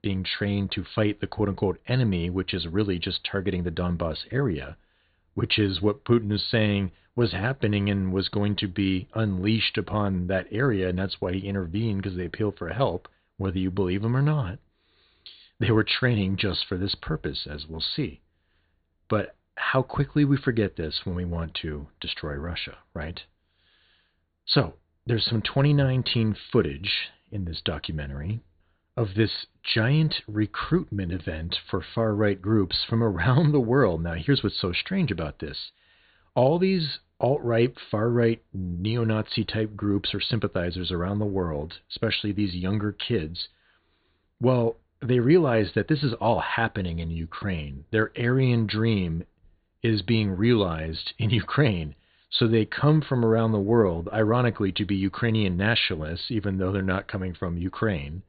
being trained to fight the quote unquote enemy, which is really just targeting the Donbass area, which is what Putin is saying was happening and was going to be unleashed upon that area. And that's why he intervened because they appealed for help, whether you believe them or not. They were training just for this purpose, as we'll see. But how quickly we forget this when we want to destroy Russia, right? So, there's some 2019 footage in this documentary of this giant recruitment event for far right groups from around the world. Now, here's what's so strange about this all these alt right, far right, neo Nazi type groups or sympathizers around the world, especially these younger kids, well, they realize that this is all happening in Ukraine. Their Aryan dream is being realized in Ukraine. So they come from around the world, ironically, to be Ukrainian nationalists, even though they're not coming from Ukraine.